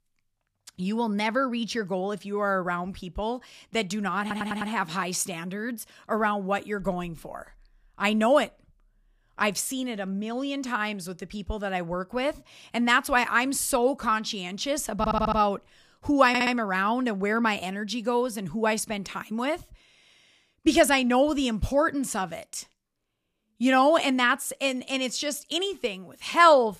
you will never reach your goal if you are around people that do not have high standards around what you're going for. I know it i've seen it a million times with the people that i work with and that's why i'm so conscientious about who i'm around and where my energy goes and who i spend time with because i know the importance of it you know and that's and and it's just anything with